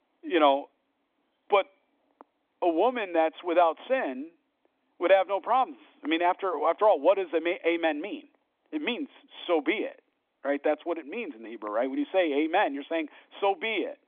You know a woman that's without sin would have no problems. I mean, after, after all, what does amen mean? It means so be it, right? That's what it means in the Hebrew, right? When you say amen, you're saying so be it.